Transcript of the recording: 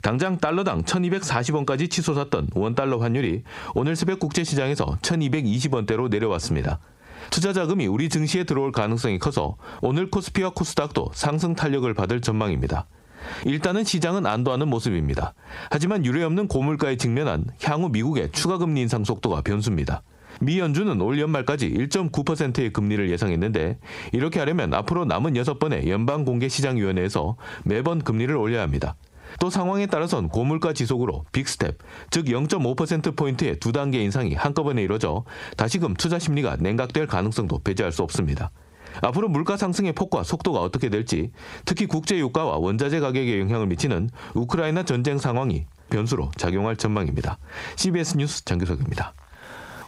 당장 달러당 1,240원까지 치솟았던 원달러 환율이 오늘 새벽 국제시장에서 1,220원대로 내려왔습니다. 투자 자금이 우리 증시에 들어올 가능성이 커서 오늘 코스피와 코스닥도 상승 탄력을 받을 전망입니다. 일단은 시장은 안도하는 모습입니다. 하지만 유례없는 고물가에 직면한 향후 미국의 추가금리 인상 속도가 변수입니다. 미 연준은 올 연말까지 1.9%의 금리를 예상했는데 이렇게 하려면 앞으로 남은 6번의 연방공개시장위원회에서 매번 금리를 올려야 합니다. 또 상황에 따라선 고물가 지속으로 빅스텝, 즉 0.5%포인트의 두 단계 인상이 한꺼번에 이뤄져 다시금 투자 심리가 냉각될 가능성도 배제할 수 없습니다. 앞으로 물가 상승의 폭과 속도가 어떻게 될지, 특히 국제유가와 원자재 가격에 영향을 미치는 우크라이나 전쟁 상황이 변수로 작용할 전망입니다. CBS 뉴스 장규석입니다